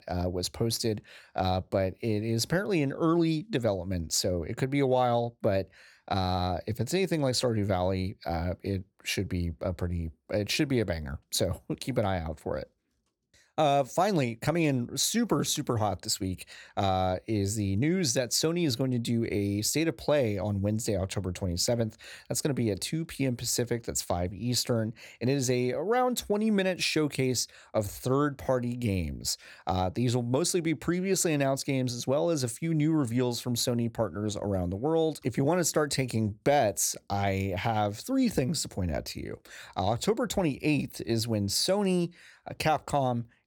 uh, was posted, uh, but it is apparently an early development. So it could be a while, but uh, if it's anything like Stardew Valley, uh, it should be a pretty, it should be a banger. So keep an eye out for it. Uh, finally, coming in super super hot this week uh, is the news that Sony is going to do a state of play on Wednesday, October twenty seventh. That's going to be at two p.m. Pacific, that's five Eastern, and it is a around twenty minute showcase of third party games. Uh, these will mostly be previously announced games, as well as a few new reveals from Sony partners around the world. If you want to start taking bets, I have three things to point out to you. Uh, October twenty eighth is when Sony, uh, Capcom.